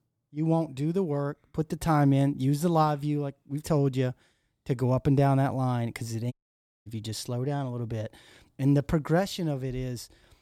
You won't do the work, put the time in, use the live view, like we've told you, to go up and down that line because it ain't if you just slow down a little bit. And the progression of it is.